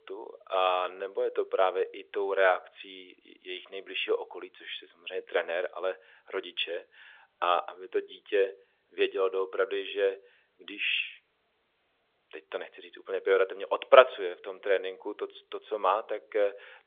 a nebo je to právě i tou reakcí jejich nejbližšího okolí, což je samozřejmě trenér, ale rodiče a aby to dítě vědělo doopravdy, že když Teď to nechci říct úplně pejorativně, Odpracuje v tom tréninku to, to co má, tak,